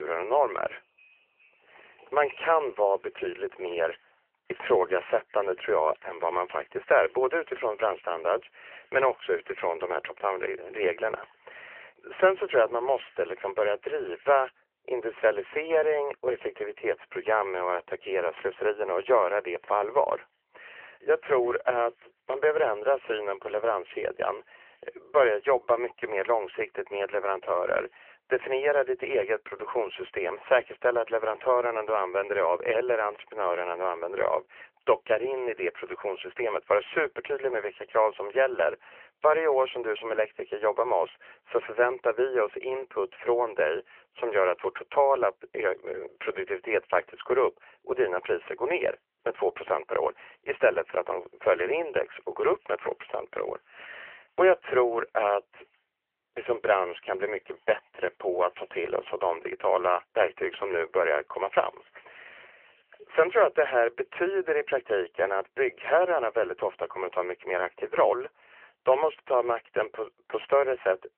och normer. Man kan vara betydligt mer ifrågasättande, tror jag, än vad man faktiskt är, både utifrån branschstandards, men också utifrån de här top-down reglerna. Sen så tror jag att man måste liksom börja driva industrialisering och effektivitetsprogram och att attackera slöserierna och göra det på allvar. Jag tror att man behöver ändra synen på leveranskedjan, börja jobba mycket mer långsiktigt med leverantörer, definiera ditt eget produktionssystem, säkerställa att leverantörerna du använder dig av eller entreprenörerna du använder dig av dockar in i det produktionssystemet. Vara supertydlig med vilka krav som gäller. Varje år som du som elektriker jobbar med oss så förväntar vi oss input från dig som gör att vår totala produktivitet faktiskt går upp och dina priser går ner med 2 per år istället för att de följer index och går upp med 2 per år. Och jag tror att vi som bransch kan bli mycket bättre på att ta till oss av de digitala verktyg som nu börjar komma fram. Sen tror jag att det här betyder i praktiken att byggherrarna väldigt ofta kommer att ta en mycket mer aktiv roll. De måste ta makten på, på större sätt